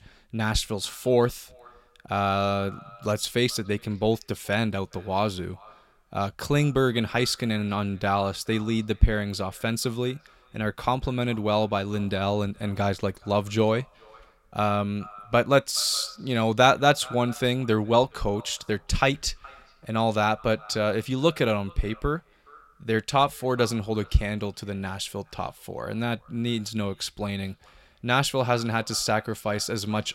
Nashville's fourth. Uh, let's face it; they can both defend out the wazoo. Uh, Klingberg and Heiskanen on Dallas—they lead the pairings offensively and are complemented well by Lindell and, and guys like Lovejoy. Um, but let's you know that that's one thing they're well coached they're tight and all that but uh, if you look at it on paper their top four doesn't hold a candle to the nashville top four and that needs no explaining nashville hasn't had to sacrifice as much